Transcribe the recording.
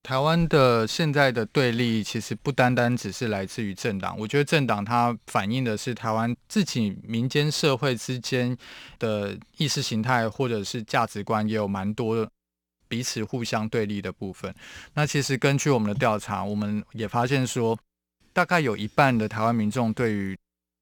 台湾的现在的对立，其实不单单只是来自于政党。我觉得政党它反映的是台湾自己民间社会之间的意识形态或者是价值观，也有蛮多彼此互相对立的部分。那其实根据我们的调查，我们也发现说，大概有一半的台湾民众对于